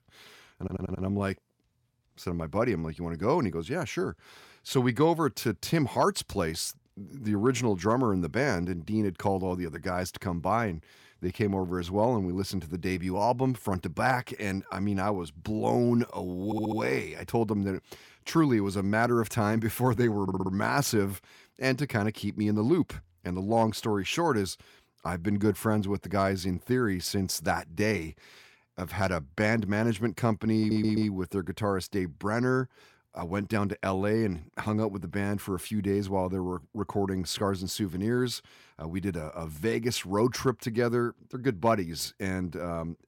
And I'm like, I said to my buddy, I'm like, you want to go? And he goes, yeah, sure. So we go over to Tim Hart's place the original drummer in the band and dean had called all the other guys to come by and they came over as well and we listened to the debut album front to back and i mean i was blown away i told them that it, truly it was a matter of time before they were massive and to kind of keep me in the loop and the long story short is i've been good friends with the guys in theory since that day i've had a band management company with their guitarist dave brenner I went down to LA and hung out with the band for a few days while they were recording "Scars and Souvenirs." Uh, we did a, a Vegas road trip together. They're good buddies, and um,